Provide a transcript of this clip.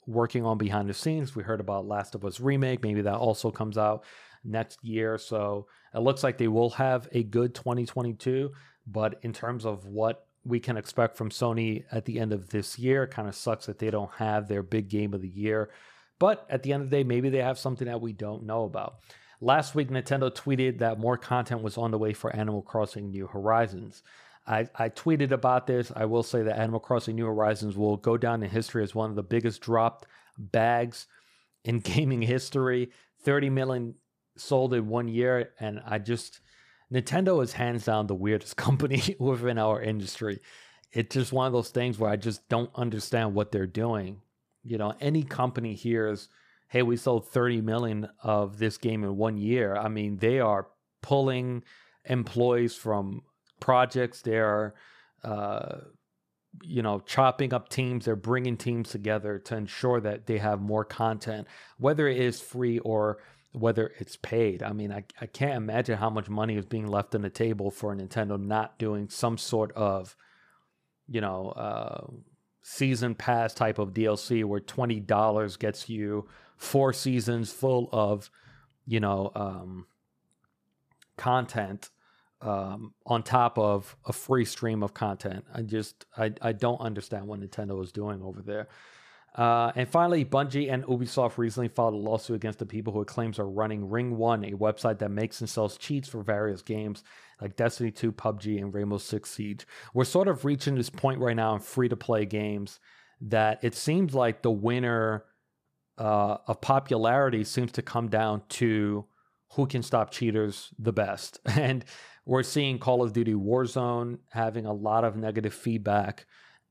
working on behind the scenes. We heard about Last of Us Remake. Maybe that also comes out next year. So it looks like they will have a good 2022. But in terms of what we can expect from Sony at the end of this year, it kind of sucks that they don't have their big game of the year. But at the end of the day, maybe they have something that we don't know about. Last week, Nintendo tweeted that more content was on the way for Animal Crossing New Horizons. I, I tweeted about this. I will say that Animal Crossing New Horizons will go down in history as one of the biggest dropped bags in gaming history. 30 million sold in one year. And I just, Nintendo is hands down the weirdest company within our industry. It's just one of those things where I just don't understand what they're doing. You know, any company hears, hey, we sold 30 million of this game in one year. I mean, they are pulling employees from projects they are uh, you know chopping up teams they're bringing teams together to ensure that they have more content whether it is free or whether it's paid i mean i, I can't imagine how much money is being left on the table for a nintendo not doing some sort of you know uh, season pass type of dlc where $20 gets you four seasons full of you know um, content um, on top of a free stream of content. I just, I, I don't understand what Nintendo is doing over there. Uh, and finally, Bungie and Ubisoft recently filed a lawsuit against the people who it claims are running Ring One, a website that makes and sells cheats for various games like Destiny 2, PUBG, and Rainbow Six Siege. We're sort of reaching this point right now in free to play games that it seems like the winner uh, of popularity seems to come down to who can stop cheaters the best. And we're seeing Call of Duty Warzone having a lot of negative feedback.